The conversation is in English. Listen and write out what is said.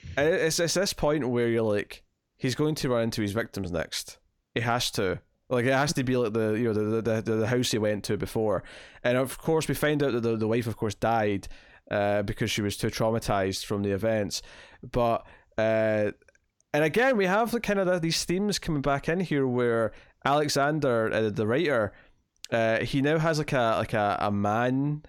it's, it's this point where you're like he's going to run into his victims next He has to like it has to be like the you know the, the, the, the house he went to before and of course we find out that the, the wife of course died uh, because she was too traumatized from the events but uh, and again, we have like kind of the kind these themes coming back in here, where Alexander, uh, the writer, uh, he now has like a like a, a man